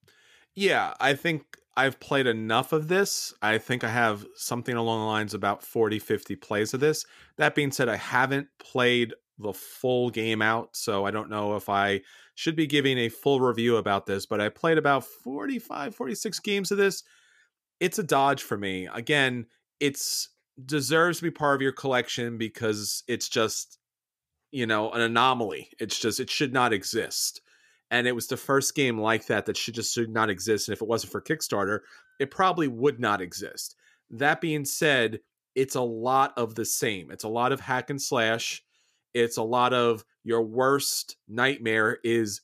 yeah i think i've played enough of this i think i have something along the lines of about 40 50 plays of this that being said i haven't played the full game out so i don't know if i should be giving a full review about this but i played about 45 46 games of this it's a dodge for me again it's deserves to be part of your collection because it's just you know an anomaly it's just it should not exist and it was the first game like that that should just should not exist and if it wasn't for kickstarter it probably would not exist that being said it's a lot of the same it's a lot of hack and slash it's a lot of your worst nightmare is